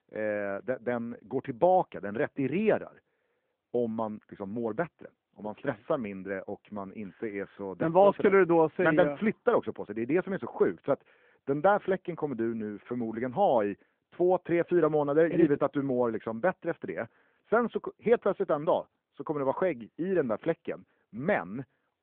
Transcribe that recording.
eh, den, den går tillbaka, den retirerar, om man liksom mår bättre. Om okay. man stressar mindre och man inte är så Men vad skulle du då säga? Men den flyttar också på sig, det är det som är så sjukt. Så att Den där fläcken kommer du nu förmodligen ha i två, tre, fyra månader, givet att du mår liksom bättre efter det. Sen så, helt plötsligt en dag, så kommer det vara skägg i den där fläcken. Men!